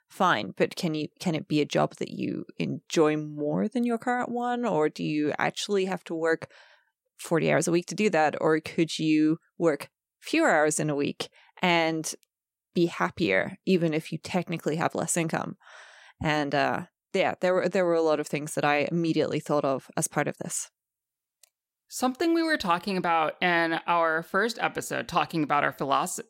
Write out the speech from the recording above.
Fine, but can you can it be a job that you enjoy more than your current one, or do you actually have to work? Forty hours a week to do that, or could you work fewer hours in a week and be happier, even if you technically have less income? And uh, yeah, there were there were a lot of things that I immediately thought of as part of this. Something we were talking about in our first episode, talking about our